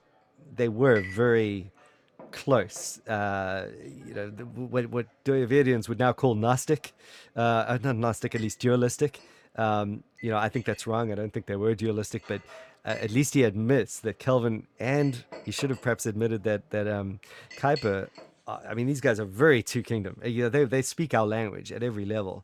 they were very close uh you know the, what, what doyverians would now call gnostic uh not gnostic at least dualistic um you know i think that's wrong i don't think they were dualistic but uh, at least he admits that kelvin and he should have perhaps admitted that that um kuiper i mean these guys are very two kingdom you know they, they speak our language at every level